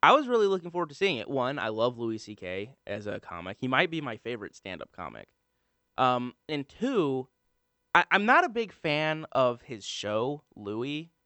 i was really looking forward to seeing it one i love louis c.k. as a comic he might be my favorite stand-up comic um, and two I- i'm not a big fan of his show louis